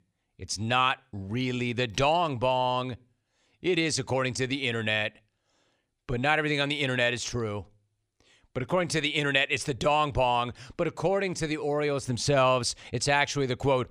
it's not really the dong bong. It is, according to the internet, but not everything on the internet is true. But according to the internet, it's the Dongbong. But according to the Orioles themselves, it's actually the quote,